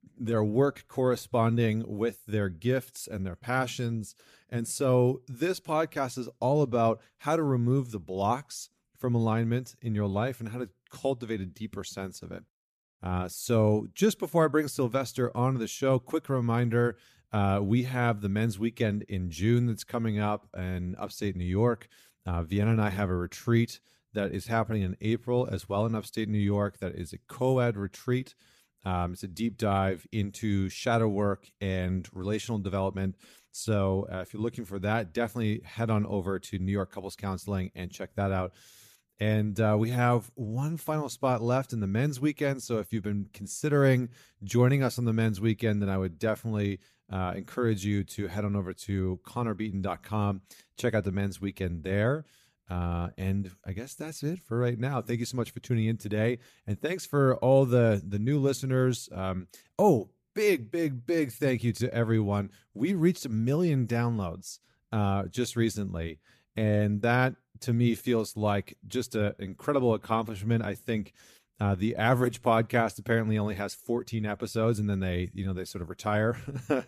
their work corresponding with their gifts and their passions. And so this podcast is all about how to remove the blocks from alignment in your life and how to cultivate a deeper sense of it. Uh, so just before I bring Sylvester onto the show, quick reminder uh, we have the men's weekend in June that's coming up in upstate New York. Uh, Vienna and I have a retreat that is happening in April as well in upstate New York that is a co ed retreat. Um, it's a deep dive into shadow work and relational development. So uh, if you're looking for that, definitely head on over to New York Couples Counseling and check that out. And uh, we have one final spot left in the men's weekend. So if you've been considering joining us on the men's weekend, then I would definitely uh, encourage you to head on over to connorbeaton.com, check out the men's weekend there. Uh, and I guess that's it for right now. Thank you so much for tuning in today. And thanks for all the, the new listeners. Um, oh, big, big, big thank you to everyone. We reached a million downloads uh, just recently. And that to me feels like just an incredible accomplishment i think uh, the average podcast apparently only has 14 episodes and then they you know they sort of retire